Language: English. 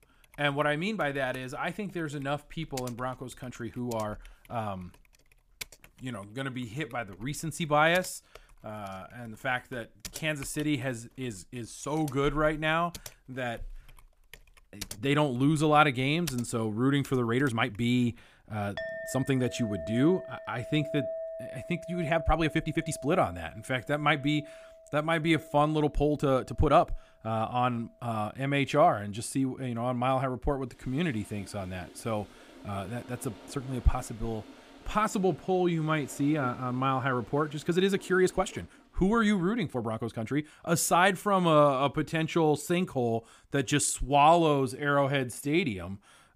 And what I mean by that is I think there's enough people in Broncos country who are, um, you know going to be hit by the recency bias uh, and the fact that Kansas City has is, is so good right now that they don't lose a lot of games. and so rooting for the Raiders might be uh, something that you would do. I, I think that I think you would have probably a 50/50 split on that. In fact, that might be that might be a fun little poll to, to put up. Uh, On uh, MHR and just see you know on Mile High Report what the community thinks on that. So uh, that that's a certainly a possible possible poll you might see on on Mile High Report just because it is a curious question. Who are you rooting for, Broncos country? Aside from a a potential sinkhole that just swallows Arrowhead Stadium, uh,